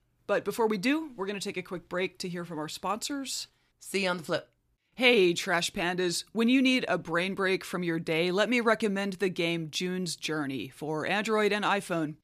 but before we do we're going to take a quick break to hear from our sponsors See you on the flip. Hey, Trash Pandas. When you need a brain break from your day, let me recommend the game June's Journey for Android and iPhone.